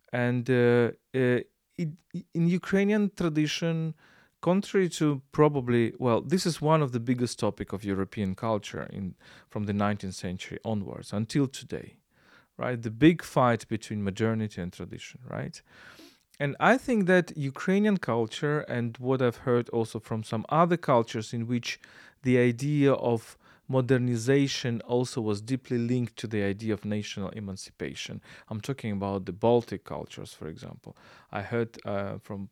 And uh, uh, it, in Ukrainian tradition, contrary to probably well this is one of the biggest topic of european culture in from the 19th century onwards until today right the big fight between modernity and tradition right and i think that ukrainian culture and what i've heard also from some other cultures in which the idea of modernization also was deeply linked to the idea of national emancipation i'm talking about the baltic cultures for example i heard uh, from